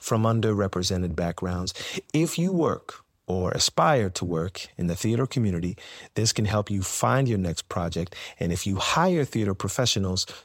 from underrepresented backgrounds. If you work or aspire to work in the theater community, this can help you find your next project. And if you hire theater professionals,